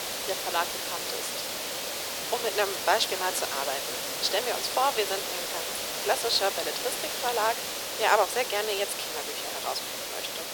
der Verlag bekannt ist. Um mit einem Beispiel mal zu arbeiten, stellen wir uns vor, wir sind ein ganz klassischer Belletristikverlag, der aber auch sehr gerne jetzt Kinderbücher herausbringen möchte.